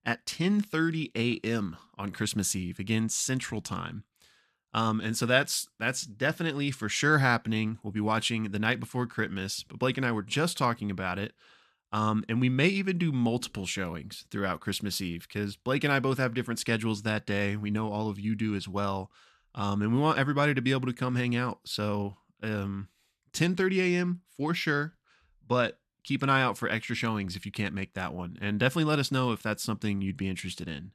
at 10.30 a.m on christmas eve again central time um, and so that's, that's definitely for sure happening. We'll be watching the night before Christmas, but Blake and I were just talking about it. Um, and we may even do multiple showings throughout Christmas Eve because Blake and I both have different schedules that day. We know all of you do as well. Um, and we want everybody to be able to come hang out. So um, 10 30 AM for sure, but keep an eye out for extra showings if you can't make that one and definitely let us know if that's something you'd be interested in